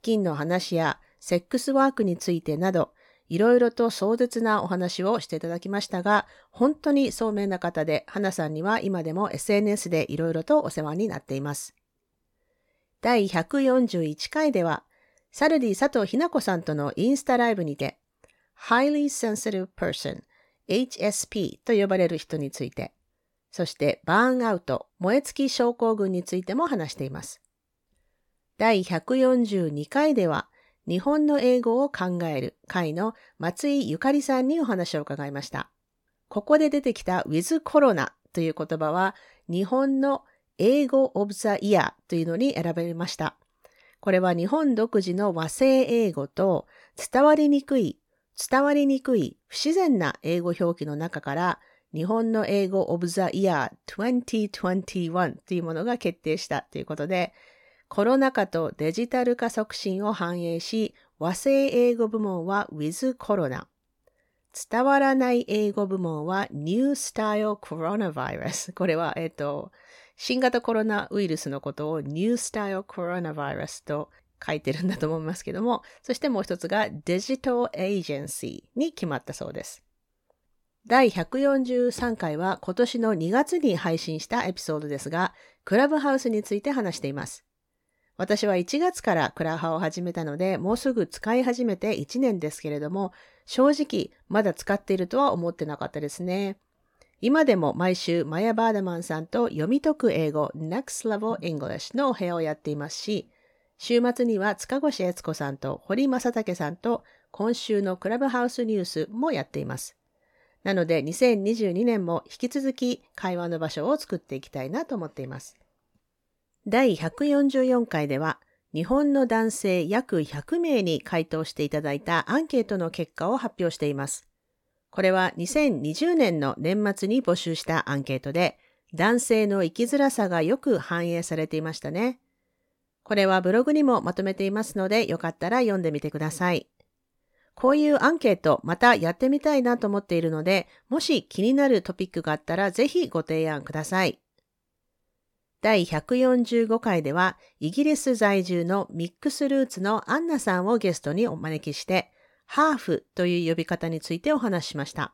金の話やセックスワークについてなど、いろいろと壮絶なお話をしていただきましたが、本当に聡明な方で、花さんには今でも SNS でいろいろとお世話になっています。第141回では、サルディ佐藤ひな子さんとのインスタライブにて、Highly Sensitive Person, HSP と呼ばれる人について、そしてバーンアウト燃え尽き症候群についても話しています。第142回では日本の英語を考える会の松井ゆかりさんにお話を伺いました。ここで出てきた With コロナという言葉は日本の英語 of the year というのに選ばれました。これは日本独自の和製英語と伝わりにくい、伝わりにくい不自然な英語表記の中から日本の英語 of the year 2021というものが決定したということでコロナ禍とデジタル化促進を反映し、和製英語部門は With コロナ。伝わらない英語部門は New Style Coronavirus。これは、えっと、新型コロナウイルスのことを New Style Coronavirus と書いてるんだと思いますけども、そしてもう一つが Digital Agency に決まったそうです。第143回は今年の2月に配信したエピソードですが、クラブハウスについて話しています。私は1月からクラハを始めたので、もうすぐ使い始めて1年ですけれども、正直まだ使っているとは思ってなかったですね。今でも毎週マヤ・バーダマンさんと読み解く英語 NEXT LEVEL e n g l i s h のお部屋をやっていますし、週末には塚越悦子さんと堀正岳さんと今週のクラブハウスニュースもやっています。なので2022年も引き続き会話の場所を作っていきたいなと思っています。第144回では、日本の男性約100名に回答していただいたアンケートの結果を発表しています。これは2020年の年末に募集したアンケートで、男性の生きづらさがよく反映されていましたね。これはブログにもまとめていますので、よかったら読んでみてください。こういうアンケート、またやってみたいなと思っているので、もし気になるトピックがあったら、ぜひご提案ください。第145回では、イギリス在住のミックスルーツのアンナさんをゲストにお招きして、ハーフという呼び方についてお話し,しました